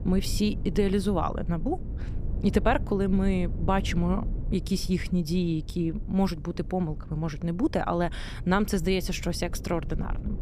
ми всі ідеалізували набу. І тепер, коли ми бачимо якісь їхні дії, які можуть бути помилками, можуть не бути, але нам це здається щось екстраординарним.